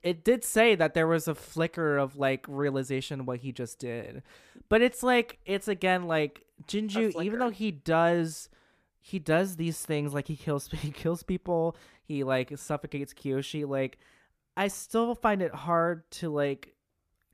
it did say that there was a flicker of like realization of what he just did, but it's like it's again like Jinju even though he does he does these things like he kills, he kills people. He like suffocates Kiyoshi. Like I still find it hard to like